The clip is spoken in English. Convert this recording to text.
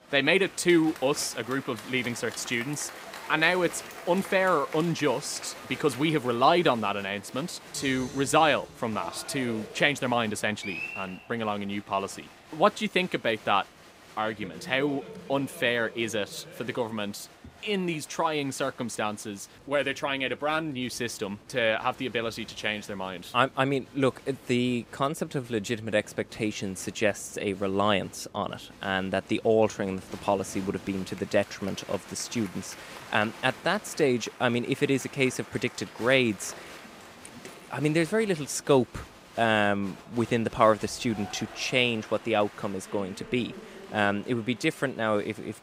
They made it to us, a group of Leaving Cert students, and now it's Unfair or unjust because we have relied on that announcement to resile from that, to change their mind essentially and bring along a new policy. What do you think about that? Argument: How unfair is it for the government in these trying circumstances, where they're trying out a brand new system, to have the ability to change their mind? I, I mean, look, the concept of legitimate expectation suggests a reliance on it, and that the altering of the policy would have been to the detriment of the students. And um, at that stage, I mean, if it is a case of predicted grades, I mean, there's very little scope. Um, within the power of the student to change what the outcome is going to be. Um, it would be different now if, if